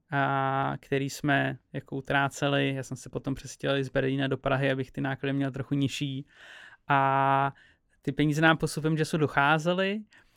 a který jsme jako utráceli, já jsem se potom přestěhoval z Berlína do Prahy, abych ty náklady měl trochu nižší a ty peníze nám posupem, že jsou docházely,